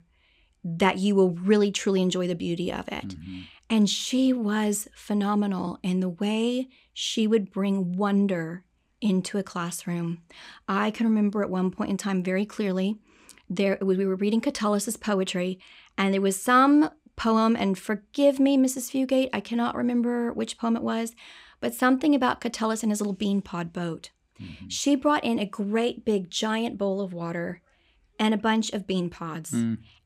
that you will really truly enjoy the beauty of it." Mm-hmm. And she was phenomenal in the way she would bring wonder into a classroom. I can remember at one point in time very clearly there we were reading Catullus's poetry, and there was some poem and forgive me, Mrs. Fugate, I cannot remember which poem it was, but something about Catullus and his little bean pod boat. Mm-hmm. She brought in a great big giant bowl of water and a bunch of bean pods mm.